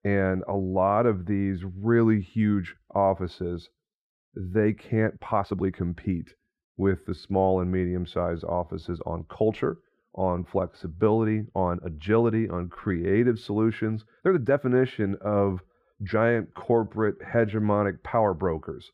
And a lot of these really huge offices, they can't possibly compete with the small and medium sized offices on culture, on flexibility, on agility, on creative solutions. They're the definition of giant corporate hegemonic power brokers.